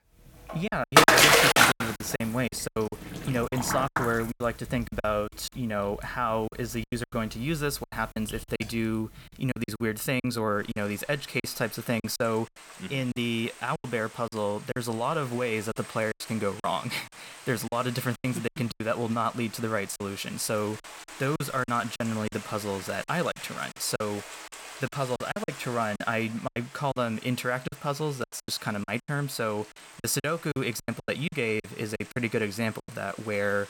yeah, yeah, I guess you can think of it the same way. So, you know, in software we like to think about, you know, how is the user going to use this? What happens if they do, you know, these weird things or, you know, these edge case types of things. So, mm-hmm. in the Owl Bear puzzle, there's a lot of ways that the players can go wrong. there's a lot of different things that they can do that will not lead to the right solution. So, those are not generally the puzzles that I like to run. So, the puzzles I like to run, I, I call them interactive puzzles. That's just kind of my term. So the Sudoku example that you gave is a pretty good example of that, where